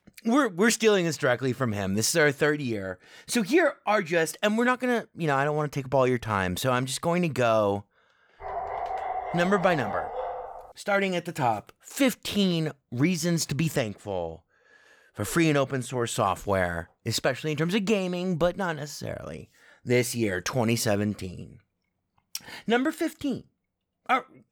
We're, we're stealing this directly from him this is our third year so here are just and we're not gonna you know i don't want to take up all your time so i'm just going to go number by number starting at the top 15 reasons to be thankful for free and open source software especially in terms of gaming but not necessarily this year 2017 number 15